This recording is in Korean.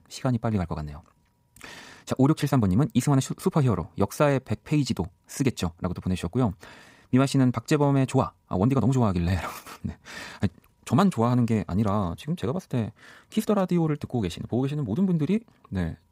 시간이 빨리 갈것 같네요. 자, 5673번님은 이승환의 슈퍼 히어로, 역사의 100페이지도 쓰겠죠? 라고 또보내주셨고요 미와 씨는 박재범의 좋아, 아, 원디가 너무 좋아하길래. 라고. 네, 아니, 저만 좋아하는 게 아니라 지금 제가 봤을 때 키스더 라디오를 듣고 계시는 보고 계시는 모든 분들이 네